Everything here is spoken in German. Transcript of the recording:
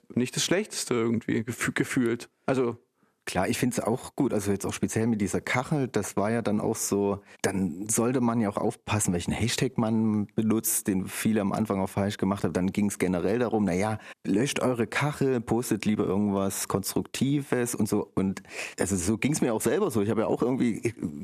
nicht das Schlechteste irgendwie gef- gefühlt. Also. Klar, ich finde es auch gut, also jetzt auch speziell mit dieser Kachel, das war ja dann auch so, dann sollte man ja auch aufpassen, welchen Hashtag man benutzt, den viele am Anfang auch falsch gemacht haben. Dann ging es generell darum, naja, löscht eure Kachel, postet lieber irgendwas Konstruktives und so. Und also so ging es mir auch selber so. Ich habe ja auch irgendwie